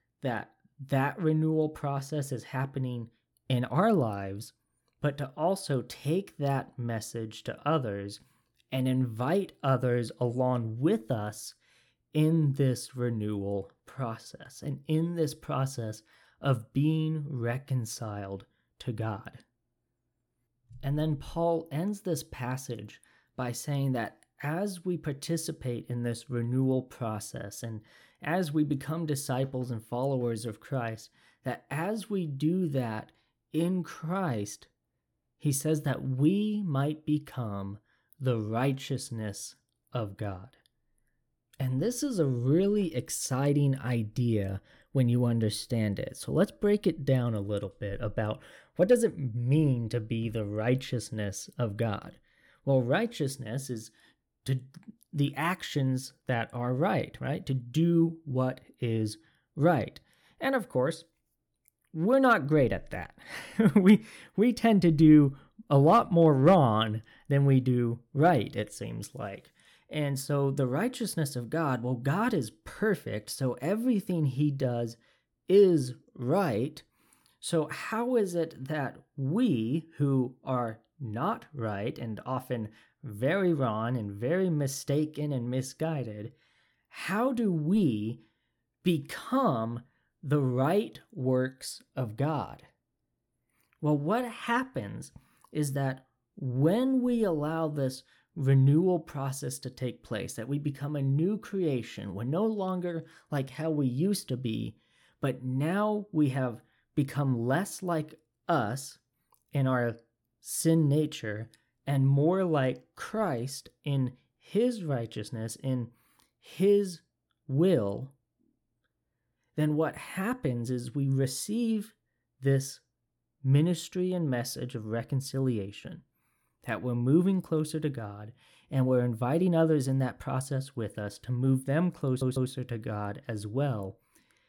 that that renewal process is happening in our lives, but to also take that message to others and invite others along with us in this renewal process and in this process of being reconciled to God. And then Paul ends this passage by saying that as we participate in this renewal process and as we become disciples and followers of Christ, that as we do that in Christ, he says that we might become the righteousness of God and this is a really exciting idea when you understand it so let's break it down a little bit about what does it mean to be the righteousness of god well righteousness is to the actions that are right right to do what is right and of course we're not great at that we, we tend to do a lot more wrong than we do right it seems like and so the righteousness of God, well, God is perfect, so everything he does is right. So, how is it that we, who are not right and often very wrong and very mistaken and misguided, how do we become the right works of God? Well, what happens is that when we allow this Renewal process to take place, that we become a new creation. We're no longer like how we used to be, but now we have become less like us in our sin nature and more like Christ in his righteousness, in his will. Then what happens is we receive this ministry and message of reconciliation. That we're moving closer to God and we're inviting others in that process with us to move them closer to God as well.